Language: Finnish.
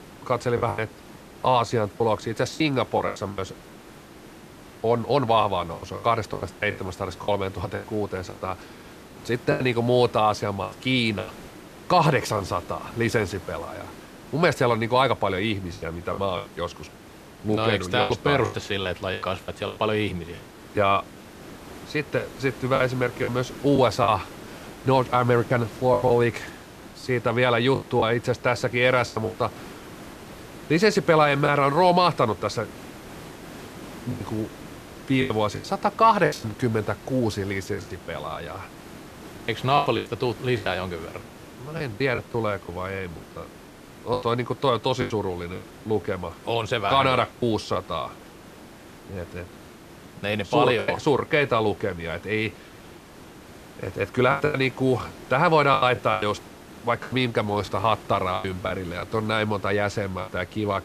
katselin vähän näitä Aasian tuloksia, itse asiassa Singaporessa myös on, on vahvaa nousua, 2700, 3600. mutta sitten tämä niinku muut Aasian maat, Kiina, 800 lisenssipelaajaa. Mun mielestä siellä on niinku aika paljon ihmisiä, mitä mä oon joskus lukenut. No eikö tämä ollut peruste silleen, että laji kasvaa, siellä on paljon ihmisiä? Ja sitten sit hyvä esimerkki on myös USA, North American Floorball League. Siitä vielä juttua itse asiassa tässäkin erässä, mutta lisenssipelaajien määrä on romahtanut tässä niin kuin viime vuosina. 186 lisenssipelaajaa. Eikö Nafalista tule lisää jonkin verran? Mä en tiedä tuleeko vai ei, mutta on toi, niin toi on tosi surullinen lukema. On Kanada 600. ne ei ne surke- paljon. Surkeita lukemia, et, ei, et, et tää niinku, tähän voidaan laittaa just vaikka minkä muista hattaraa ympärille, ja on näin monta jäsenmaa, ja kiva,